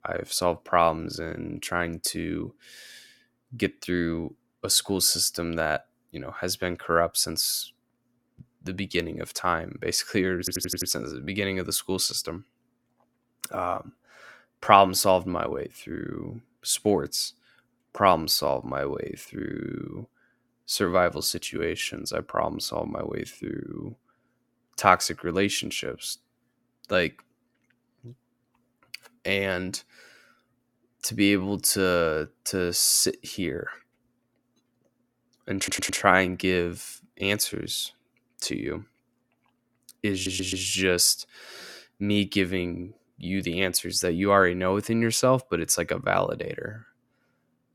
i've solved problems in trying to get through a school system that you know has been corrupt since the beginning of time basically or since the beginning of the school system um, problem solved my way through sports problem solved my way through survival situations i problem solve my way through toxic relationships like and to be able to to sit here and try and give answers to you is just me giving you the answers that you already know within yourself but it's like a validator